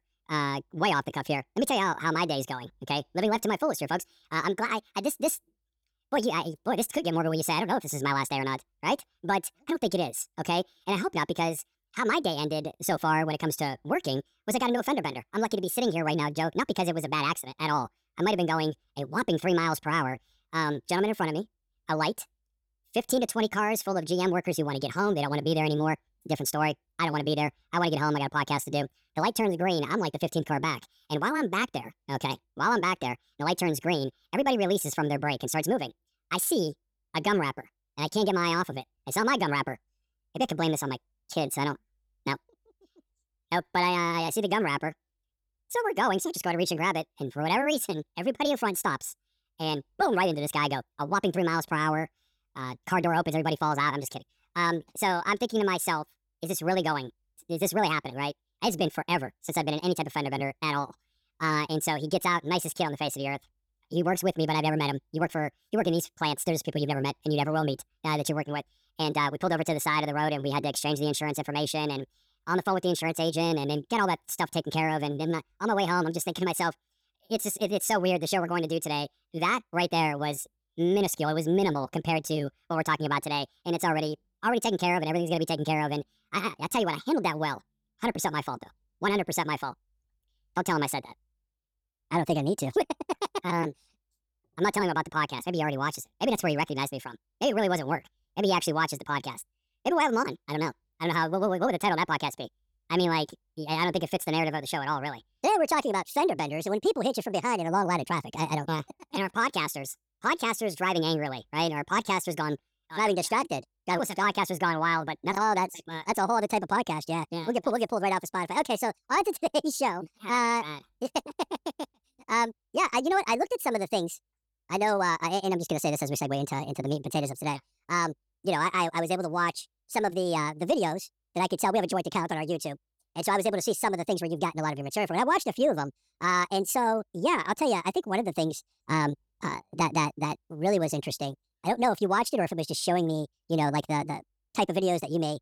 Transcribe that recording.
Uh, way off the cuff here. Let me tell you how how my day is going. Okay, living life to my fullest here, folks. Uh, I'm glad I, I this, this, boy, you, I, boy, this could get morbid when you say, I don't know if this is my last day or not, right? But I don't think it is, okay? And I hope not because how my day ended so far when it comes to working was I got into a fender bender. I'm lucky to be sitting here right now, Joe, not because it was a bad accident at all. I might have been going a whopping three miles per hour. Um, Gentlemen in front of me, a light, fifteen to twenty cars full of GM workers who want to get home. They don't want to be there anymore. Different story. I don't want to be there. I want to get home. I got a podcast to do. The light turns green. I'm like the fifteenth car back. And while I'm back there, okay, while I'm back there, and the light turns green. Everybody releases from their brake and starts moving. I see a gum wrapper. And I can't get my eye off of it. It's on my gum wrapper. Maybe I could blame this on my kids. So I don't know. Nope. But I, uh, I see the gum wrapper. So we're going. So I just go to reach and grab it. And for whatever reason, everybody in front stops and boom, right into this guy I go a whopping three miles per hour. Uh, car door opens, everybody falls out. I'm just kidding. Um, so I'm thinking to myself, is this really going is this really happening right it's been forever since i've been in any type of fender bender at all uh and so he gets out nicest kid on the face of the earth he works with me but i've never met him you work for you work in these plants there's people you've never met and you never will meet uh, that you're working with and uh we pulled over to the side of the road and we had to exchange the insurance information and on the phone with the insurance agent, and then get all that stuff taken care of. And, and then on my way home, I'm just thinking to myself, it's just it, it's so weird. The show we're going to do today, that right there was minuscule. It was minimal compared to what we're talking about today. And it's already already taken care of, and everything's going to be taken care of. And I, I I tell you what, I handled that well. Hundred percent my fault though. One hundred percent my fault. Don't tell him I said that. I don't think I need to. um I'm not telling him about the podcast. Maybe he already watches it. Maybe that's where he recognized me from. Maybe it really wasn't work. Maybe he actually watches the podcast. Maybe we'll have him on. I don't know. I don't know how, what, what, what would the title of that podcast be? I mean, like, I don't think it fits the narrative of the show at all, really today we're talking about fender Benders and when people hit you from behind in a long line of traffic I, I don't know yeah. and our podcasters podcasters driving angrily right our podcasters gone uh, driving like, distracted you know, Dri- stri- the podcasters gone wild but that's oh that's my- that's a whole other type of podcast yeah yeah we'll get pulled we'll get pulled right off of Spotify okay so on to today's show God, uh um yeah. I, you know what, I looked at some of the things I know, uh, I, and I'm just going to say this as we segue into, into the meat and potatoes of today. Um, you know, I, I, I, was able to watch some of the, uh, the videos that I could tell we have a joint account on our YouTube. And so I was able to see some of the things where you've gotten a lot of your material from and I watched a few of them. Uh, and so, yeah, I'll tell you, I think one of the things, um, uh, that, that, that, really was interesting. I don't know if you watched it or if it was just showing me, you know, like the the type of videos that you may